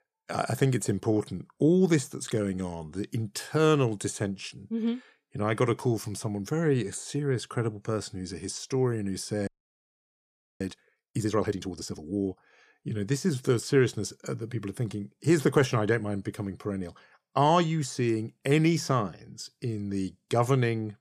I think it's important. All this that's going on, the internal dissension, mm-hmm. you know, I got a call from someone very a serious, credible person who's a historian who said, is Israel heading towards a civil war? You know, this is the seriousness that people are thinking. Here's the question I don't mind becoming perennial. Are you seeing any signs in the governing